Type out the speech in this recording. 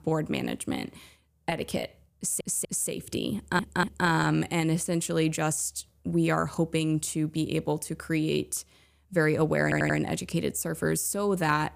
board management, etiquette, safety. Um, and essentially just we are hoping to be able to create very aware and educated surfers so that